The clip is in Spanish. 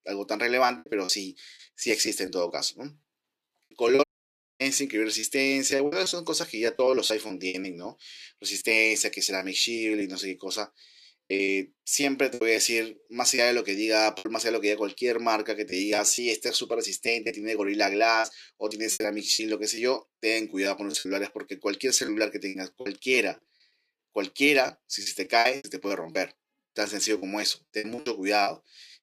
algo tan relevante, pero sí, sí existe en todo caso. ¿no? Color esencia, incluir resistencia, bueno, son cosas que ya todos los iPhone tienen, ¿no? Resistencia, que será mi y no sé qué cosa. Eh, siempre te voy a decir, más allá de lo que diga Apple, más allá de lo que diga cualquier marca que te diga, si sí, este es súper resistente, tiene Gorilla glass o tiene ceramic shield, lo que sea, ten cuidado con los celulares porque cualquier celular que tengas, cualquiera, cualquiera, si se si te cae, se te puede romper. Tan sencillo como eso, ten mucho cuidado.